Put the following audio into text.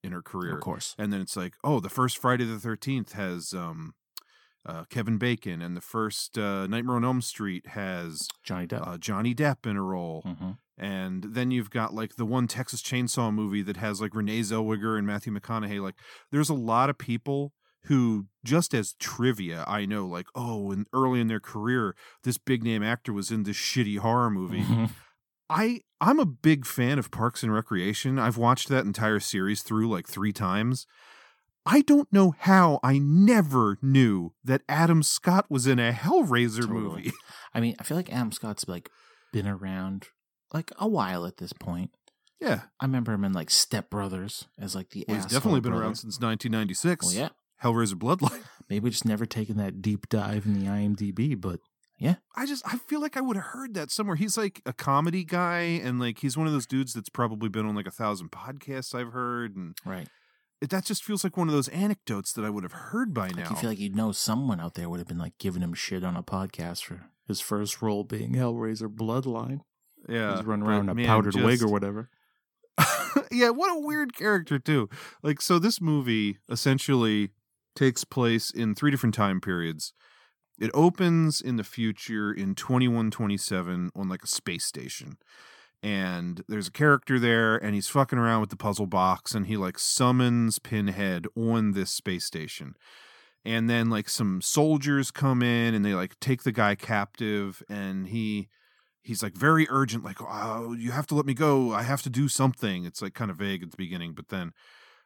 in her career of course and then it's like oh the first friday the 13th has um, uh, kevin bacon and the first uh, nightmare on elm street has johnny depp, uh, johnny depp in a role Mm-hmm. And then you've got like the one Texas Chainsaw movie that has like Renee Zellweger and Matthew McConaughey. Like, there's a lot of people who, just as trivia, I know, like, oh, and early in their career, this big name actor was in this shitty horror movie. Mm-hmm. I I'm a big fan of Parks and Recreation. I've watched that entire series through like three times. I don't know how I never knew that Adam Scott was in a Hellraiser totally. movie. I mean, I feel like Adam Scott's like been around. Like a while at this point, yeah. I remember him in like Step Brothers as like the. Well, he's definitely been brother. around since 1996. Well, yeah. Hellraiser Bloodline. Maybe just never taken that deep dive in the IMDb, but yeah. I just I feel like I would have heard that somewhere. He's like a comedy guy, and like he's one of those dudes that's probably been on like a thousand podcasts. I've heard and right. It, that just feels like one of those anecdotes that I would have heard by like now. You feel like you'd know someone out there would have been like giving him shit on a podcast for his first role being Hellraiser Bloodline. Yeah. He's running around a powdered wig or whatever. Yeah. What a weird character, too. Like, so this movie essentially takes place in three different time periods. It opens in the future in 2127 on, like, a space station. And there's a character there, and he's fucking around with the puzzle box, and he, like, summons Pinhead on this space station. And then, like, some soldiers come in, and they, like, take the guy captive, and he. He's like very urgent, like, oh, you have to let me go. I have to do something. It's like kind of vague at the beginning, but then